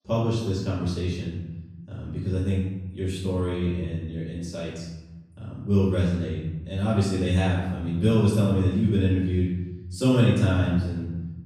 publish this conversation um, because I think your story and your insights um, will resonate. And obviously they have. I mean, Bill was telling me that you've been interviewed so many times, and